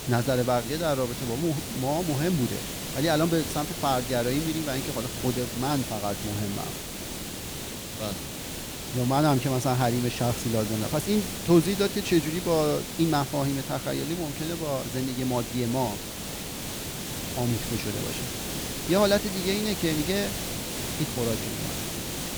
نظر بقیه در رابطه با ما مهم بوده ولی الان به سمت فردگرایی میریم و اینکه حالا خود من فقط مهمم. با. یا منم که مثلا حریم شخصی لازم دارم. پس این توضیح داد که چجوری با این مفاهیم تخیلی ممکنه با زندگی مادی ما آمیخته شده باشه. یه حالت دیگه اینه که میگه این خوراک ایمانه.